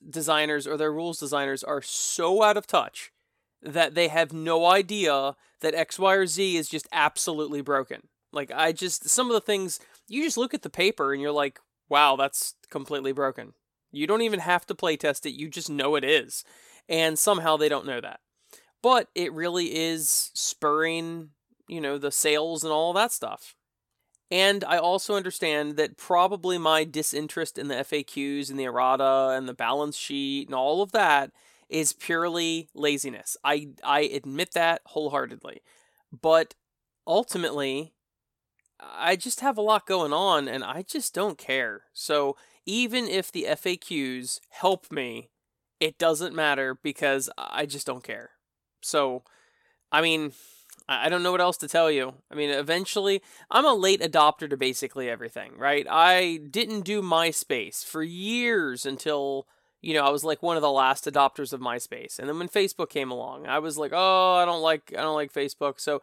designers or their rules designers are so out of touch that they have no idea that X, Y, or Z is just absolutely broken. Like I just some of the things you just look at the paper and you're like, wow, that's completely broken. You don't even have to play test it, you just know it is. And somehow they don't know that. But it really is spurring, you know, the sales and all that stuff. And I also understand that probably my disinterest in the FAQs and the Errata and the balance sheet and all of that is purely laziness. I I admit that wholeheartedly. But ultimately, I just have a lot going on and I just don't care. So even if the FAQs help me, it doesn't matter because I just don't care. So I mean, I don't know what else to tell you. I mean, eventually I'm a late adopter to basically everything, right? I didn't do MySpace for years until, you know, I was like one of the last adopters of Myspace. And then when Facebook came along, I was like, Oh, I don't like I don't like Facebook. So